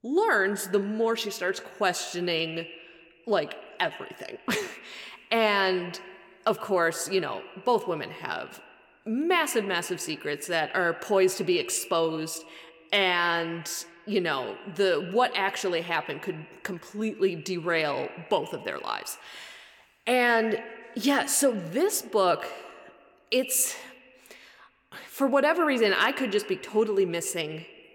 learns, the more she starts questioning like everything. and of course, you know, both women have massive massive secrets that are poised to be exposed and, you know, the what actually happened could completely derail both of their lives. And yeah, so this book it's for whatever reason I could just be totally missing,